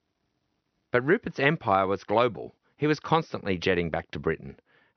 But Rupert's empire was global. He was constantly jetting back to Britain,